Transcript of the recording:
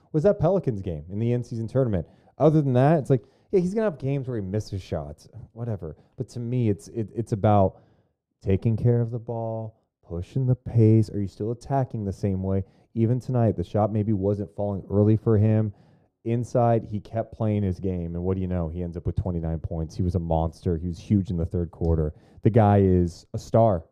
was that pelicans game in the end season tournament other than that it's like yeah he's going to have games where he misses shots whatever but to me it's it, it's about taking care of the ball Pushing the pace, or are you still attacking the same way? Even tonight, the shot maybe wasn't falling early for him. Inside, he kept playing his game, and what do you know? He ends up with twenty nine points. He was a monster. He was huge in the third quarter. The guy is a star,